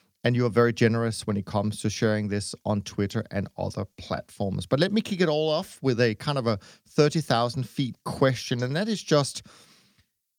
And you are very generous when it comes to sharing this on Twitter and other platforms. But let me kick it all off with a kind of a 30,000 feet question. And that is just